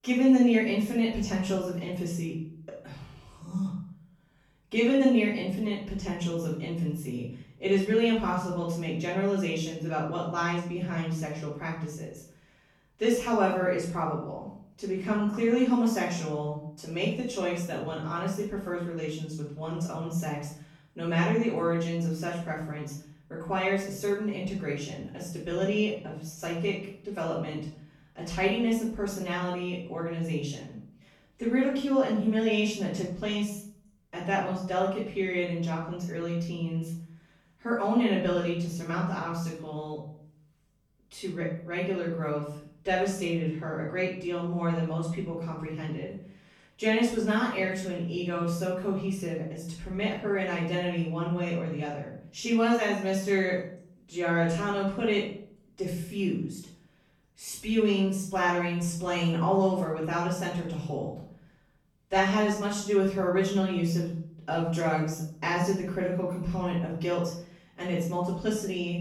given the near infinite potentials of infancy given the near infinite potentials of infancy it is really impossible to make generalizations about what lies behind sexual practices this however is probable to become clearly homosexual to make the choice that one honestly prefers relations with one's own sex no matter the origins of such preference, requires a certain integration, a stability of psychic development, a tidiness of personality organization. The ridicule and humiliation that took place at that most delicate period in Joplin's early teens, her own inability to surmount the obstacle to re- regular growth, devastated her a great deal more than most people comprehended. Janice was not heir to an ego so cohesive as to permit her an identity one way or the other. She was, as Mr. Giaratano put it, diffused, spewing, splattering, splaying all over without a center to hold. That had as much to do with her original use of, of drugs as did the critical component of guilt and its multiplicity